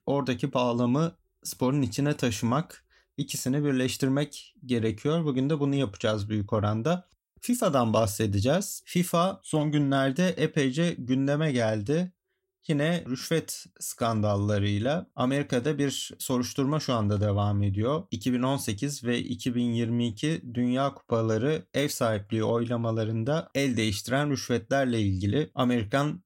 oradaki bağlamı sporun içine taşımak, ikisini birleştirmek gerekiyor. Bugün de bunu yapacağız büyük oranda. FIFA'dan bahsedeceğiz. FIFA son günlerde epeyce gündeme geldi. Yine rüşvet skandallarıyla Amerika'da bir soruşturma şu anda devam ediyor. 2018 ve 2022 Dünya Kupaları ev sahipliği oylamalarında el değiştiren rüşvetlerle ilgili Amerikan